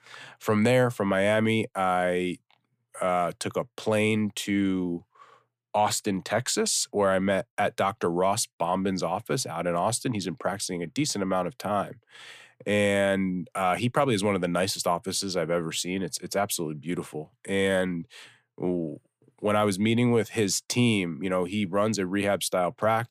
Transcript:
from there from miami i uh, took a plane to austin texas where i met at dr ross bombin's office out in austin he's been practicing a decent amount of time and uh, he probably is one of the nicest offices I've ever seen. It's, it's absolutely beautiful. And when I was meeting with his team, you know, he runs a rehab style